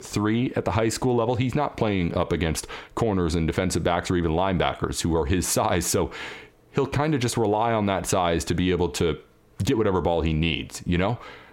three at the high school level, he's not playing up against corners and defensive backs or even linebackers who are his size. So he'll kind of just rely on that size to be able to get whatever ball he needs, you know?